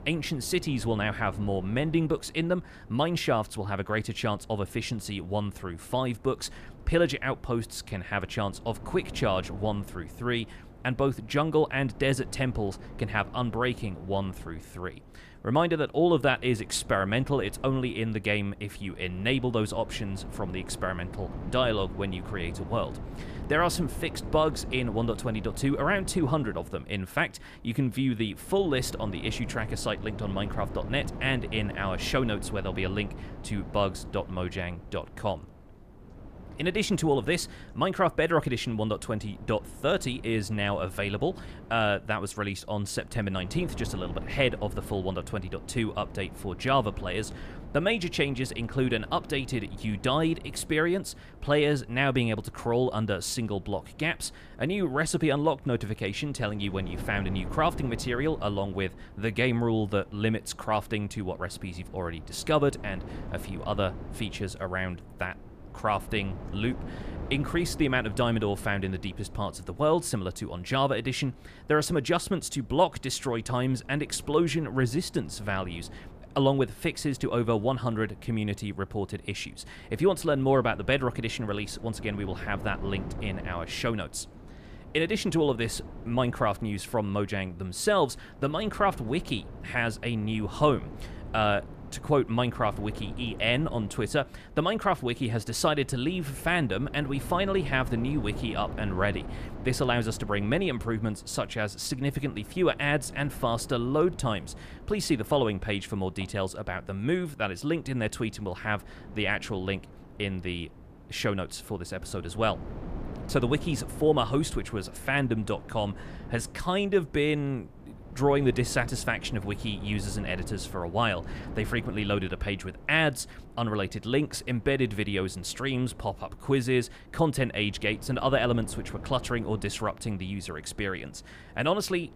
Ancient cities will now have more mending books in them. Mineshafts will have a greater chance of efficiency 1 through 5 books. Pillager outposts can have a chance of quick charge 1 through 3. And both jungle and desert temples can have unbreaking 1 through 3. Reminder that all of that is experimental, it's only in the game if you enable those options from the experimental dialogue when you create a world. There are some fixed bugs in 1.20.2, around 200 of them. In fact, you can view the full list on the issue tracker site linked on minecraft.net and in our show notes where there'll be a link to bugs.mojang.com. In addition to all of this, Minecraft Bedrock Edition 1.20.30 is now available. Uh, that was released on September 19th, just a little bit ahead of the full 1.20.2 update for Java players. The major changes include an updated You Died experience, players now being able to crawl under single-block gaps, a new Recipe Unlocked notification telling you when you've found a new crafting material, along with the game rule that limits crafting to what recipes you've already discovered, and a few other features around that crafting loop increase the amount of diamond ore found in the deepest parts of the world similar to on java edition there are some adjustments to block destroy times and explosion resistance values along with fixes to over 100 community reported issues if you want to learn more about the bedrock edition release once again we will have that linked in our show notes in addition to all of this minecraft news from mojang themselves the minecraft wiki has a new home uh to quote minecraft wiki en on twitter the minecraft wiki has decided to leave fandom and we finally have the new wiki up and ready this allows us to bring many improvements such as significantly fewer ads and faster load times please see the following page for more details about the move that is linked in their tweet and we'll have the actual link in the show notes for this episode as well so, the wiki's former host, which was fandom.com, has kind of been drawing the dissatisfaction of wiki users and editors for a while. They frequently loaded a page with ads, unrelated links, embedded videos and streams, pop up quizzes, content age gates, and other elements which were cluttering or disrupting the user experience. And honestly,